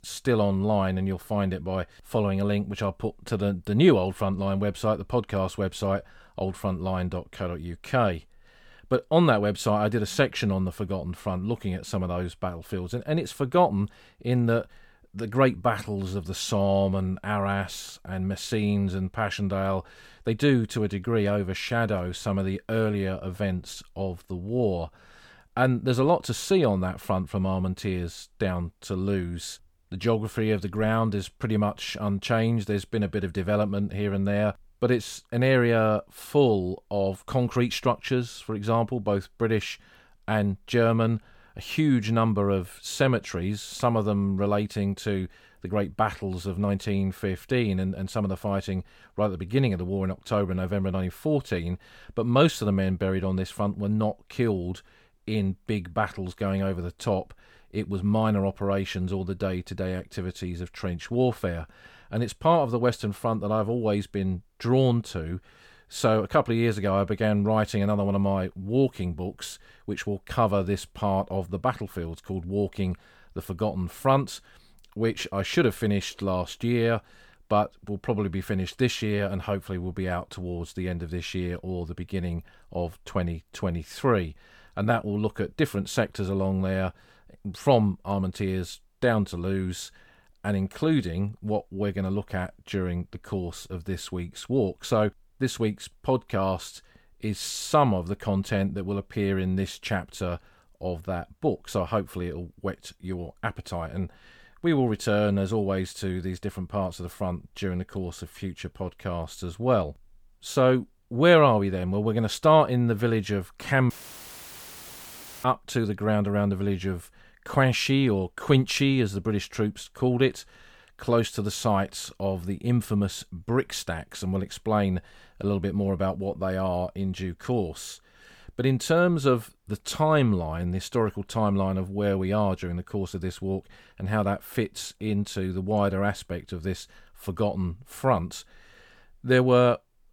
still online and you'll find it by following a link which I'll put to the the new Old Frontline website the podcast website oldfrontline.co.uk but on that website, i did a section on the forgotten front, looking at some of those battlefields. and, and it's forgotten in the, the great battles of the somme and arras and messines and passchendaele. they do, to a degree, overshadow some of the earlier events of the war. and there's a lot to see on that front from armentieres down to loos. the geography of the ground is pretty much unchanged. there's been a bit of development here and there but it's an area full of concrete structures, for example, both british and german. a huge number of cemeteries, some of them relating to the great battles of 1915 and, and some of the fighting right at the beginning of the war in october and november 1914. but most of the men buried on this front were not killed in big battles going over the top. it was minor operations or the day-to-day activities of trench warfare. And it's part of the Western Front that I've always been drawn to. So, a couple of years ago, I began writing another one of my walking books, which will cover this part of the battlefields called Walking the Forgotten Front, which I should have finished last year, but will probably be finished this year and hopefully will be out towards the end of this year or the beginning of 2023. And that will look at different sectors along there from Armentiers down to Lewes and including what we're going to look at during the course of this week's walk so this week's podcast is some of the content that will appear in this chapter of that book so hopefully it'll whet your appetite and we will return as always to these different parts of the front during the course of future podcasts as well so where are we then well we're going to start in the village of cambrin up to the ground around the village of Quinchy, or Quinchy as the British troops called it, close to the sites of the infamous brick stacks, and we'll explain a little bit more about what they are in due course. But in terms of the timeline, the historical timeline of where we are during the course of this walk, and how that fits into the wider aspect of this forgotten front, there were